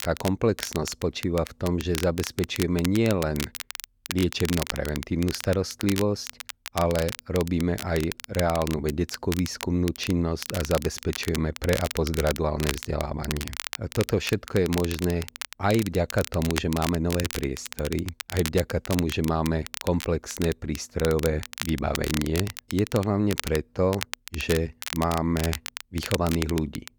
tá komplexnosť spočíva v tom, že zabezpečujeme nielen liečebno-preventívnu starostlivosť, ale robíme aj reálnu vedeckú výskumnú činnosť a zabezpečujeme pre- a postgraduálne vzdelávanie. A toto všetko je možné aj vďaka tomu, že máme nové priestory, aj vďaka tomu, že máme komplexné prístrojové vybavenie. Je to hlavne preto, že máme vychovaných ľudí.